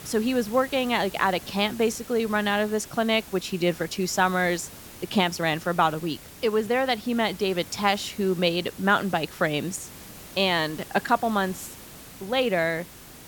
So he was working at, like, at a camp, basically, run out of this clinic, which he did for two summers. The camps ran for about a week. It was there that he met David Tesh, who made mountain bike frames. And a couple months later,